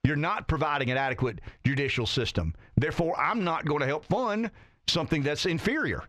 you're not providing an adequate judicial system. Therefore, I'm not going to help fund something that's inferior,